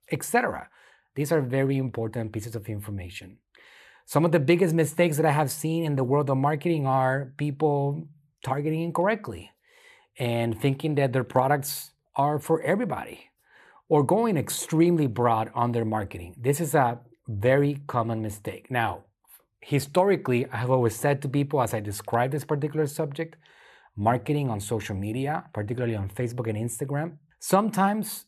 etc. These are very important pieces of information. Some of the biggest mistakes that I have seen in the world of marketing are people targeting incorrectly and thinking that their products are for everybody or going extremely broad on their marketing. This is a very common mistake. Now, Historically, I have always said to people as I describe this particular subject, marketing on social media, particularly on Facebook and Instagram, sometimes